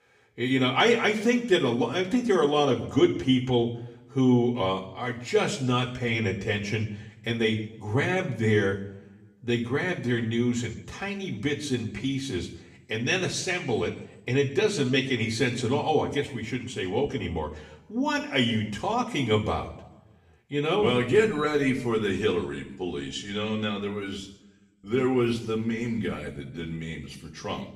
you know i, I think that a lo- i think there are a lot of good people who uh, are just not paying attention and they grab their they grab their news in tiny bits and pieces and then assemble it and it doesn't make any sense at all oh i guess we shouldn't say woke anymore what are you talking about you know well get ready for the hillary police you know now there was there was the meme guy that did memes for trump